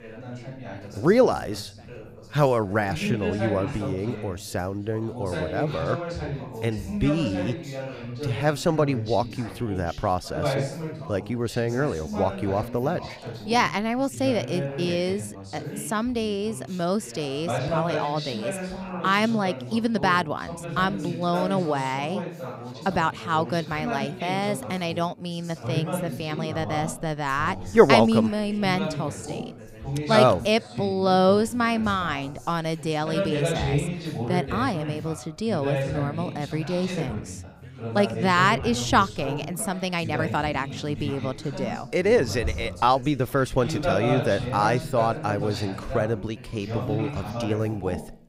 realize how irrational you are being or sounding or whatever, and B, to have somebody walk you through that process and, like you were saying earlier, walk you off the ledge. Yeah, and I will say that it is uh, some days, most days, probably all days. I'm like even the bad ones. I'm blown away about how good my life is and I don't mean the things, the family, the this, the that. You're welcome. I mean my mental state. Like oh. it blows my mind on a daily basis that I am able to deal with normal everyday things like that is shocking and something I never thought I'd actually be able to do. It is and it, I'll be the first one to tell you that I thought I was incredibly capable of dealing with